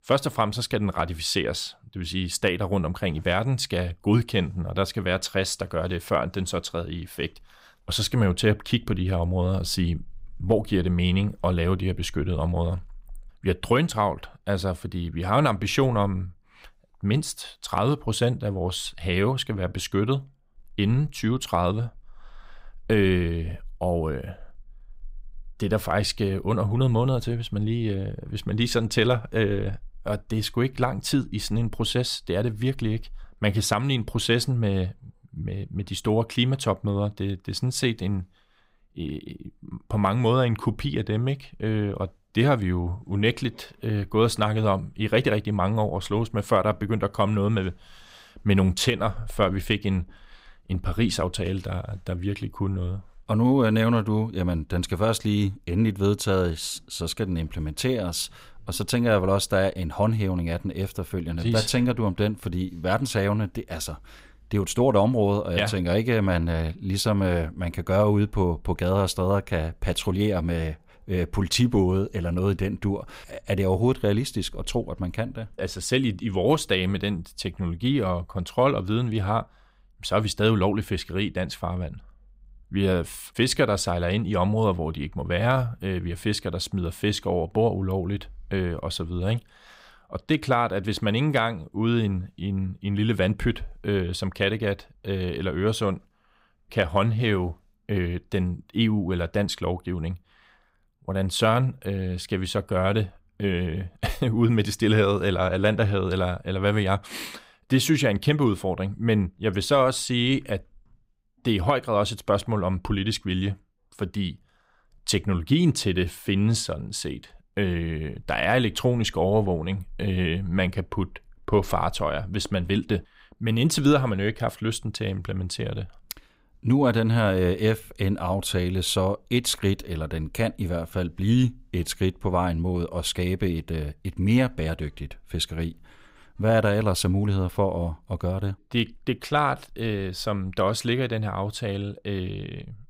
Først og fremmest så skal den ratificeres, det vil sige stater rundt omkring i verden skal godkende den, og der skal være 60, der gør det, før den så træder i effekt. Og så skal man jo til at kigge på de her områder og sige, hvor giver det mening at lave de her beskyttede områder. Vi er drøntravlt, altså fordi vi har en ambition om at mindst 30 procent af vores have skal være beskyttet inden 2030. Øh, og øh, det er der faktisk under 100 måneder til, hvis man lige, øh, hvis man lige sådan tæller øh, og det er sgu ikke lang tid i sådan en proces. Det er det virkelig ikke. Man kan sammenligne processen med, med, med, de store klimatopmøder. Det, det, er sådan set en, på mange måder en kopi af dem. Ikke? Og det har vi jo unægteligt gået og snakket om i rigtig, rigtig mange år og slås med, før der begyndte at komme noget med, med nogle tænder, før vi fik en, en, Paris-aftale, der, der virkelig kunne noget. Og nu nævner du, jamen den skal først lige endeligt vedtages, så skal den implementeres, og så tænker jeg vel også, der er en håndhævning af den efterfølgende. Hvad tænker du om den? Fordi verdenshavene, det er altså, Det er jo et stort område, og ja. jeg tænker ikke, at man ligesom man kan gøre ude på, på gader og steder, kan patruljere med øh, politibåd eller noget i den dur. Er det overhovedet realistisk at tro, at man kan det? Altså selv i, i vores dage med den teknologi og kontrol og viden, vi har, så er vi stadig ulovlig fiskeri i dansk farvand. Vi har fisker, der sejler ind i områder, hvor de ikke må være. Vi har fisker, der smider fisk over bord ulovligt. Og, så videre, ikke? og det er klart, at hvis man ikke engang ude i en, i en lille vandpyt øh, som Kattegat øh, eller Øresund kan håndhæve øh, den EU- eller dansk lovgivning, hvordan sådan øh, skal vi så gøre det øh, ude med det stillhed eller Atlanterhav eller, eller hvad ved jeg? Det synes jeg er en kæmpe udfordring. Men jeg vil så også sige, at det er i høj grad også et spørgsmål om politisk vilje, fordi teknologien til det findes sådan set. Der er elektronisk overvågning, man kan putte på fartøjer, hvis man vil det. Men indtil videre har man jo ikke haft lysten til at implementere det. Nu er den her FN-aftale så et skridt, eller den kan i hvert fald blive et skridt på vejen mod at skabe et, et mere bæredygtigt fiskeri. Hvad er der ellers af muligheder for at, at gøre det? det? Det er klart, som der også ligger i den her aftale,